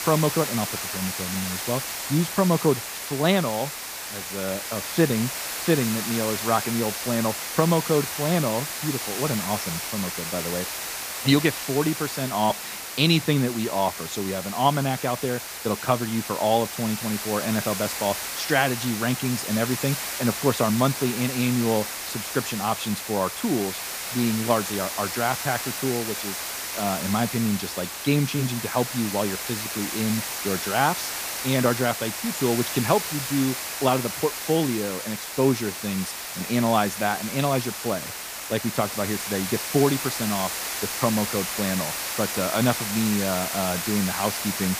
promo code and i'll put the promo code in there as well use promo code flannel as a, a fitting fitting that neil is rocking the old flannel promo code flannel beautiful what an awesome promo code by the way You'll get 40% off anything that we offer. So, we have an almanac out there that'll cover you for all of 2024 NFL best ball strategy, rankings, and everything. And of course, our monthly and annual subscription options for our tools being largely our, our draft hacker tool, which is, uh, in my opinion, just like game changing to help you while you're physically in your drafts, and our draft IQ tool, which can help you do a lot of the portfolio and exposure things and analyze that and analyze your play like we talked about here today, you get 40% off with promo code flannel, but uh, enough of me uh, uh, doing the housekeeping